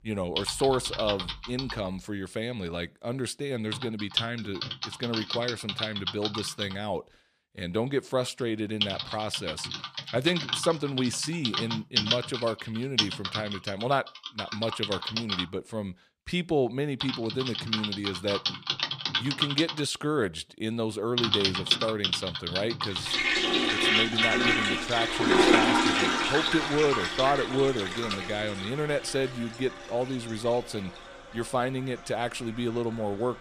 you know, or source of income for your family. Like, understand, there's going to be time to. It's going to require some time to build this thing out, and don't get frustrated in that process. I think something we see in in much of our community from time to time. Well, not not much of our community but from people many people within the community is that you can get discouraged in those early days of starting something right cuz it's maybe not getting the traction as fast as you hoped it would or thought it would or again the guy on the internet said you'd get all these results and you're finding it to actually be a little more